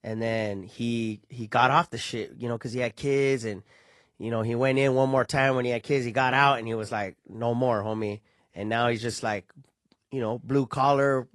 and then he he got off the shit you know cuz he had kids and you know he went in one more time when he had kids he got out and he was like no more homie and now he's just like you know blue collar